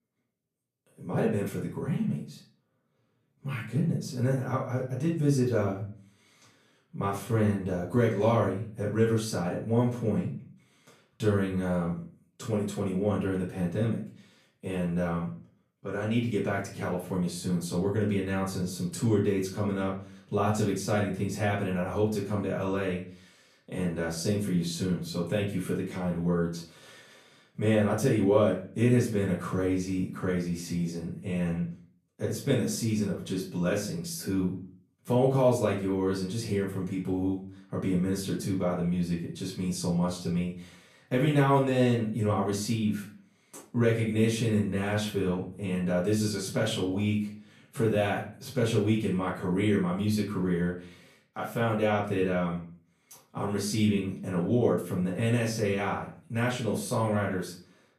It might have been for the Grammys. My goodness. And then I, I I did visit uh my friend uh, Greg Laurie at Riverside at one point during um, 2021 during the pandemic. and um, But I need to get back to California soon. So we're going to be announcing some tour dates coming up, lots of exciting things happening. And I hope to come to LA and uh, sing for you soon. So thank you for the kind words. Man, I'll tell you what, it has been a crazy, crazy season. And it's been a season of just blessings to phone calls like yours and just hearing from people who are being ministered to by the music it just means so much to me every now and then you know i receive recognition in nashville and uh, this is a special week for that special week in my career my music career i found out that um, i'm receiving an award from the nsai national songwriters